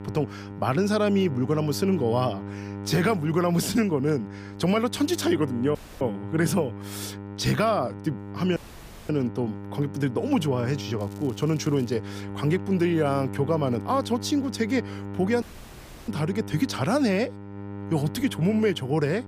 보통 마른 사람이 물건나번 쓰는 거와 제가 물건나번 쓰는 거는 정말로 천지 차이거든요. 그래서 제가 하면은 또 관객분들이 너무 좋아해 주셔 갖고 저는 주로 이제 관객분들이랑 교감하는 아, 저 친구 되게 보기엔 다르게 되게 잘하네. 야, 어떻게 저몸매 저거래?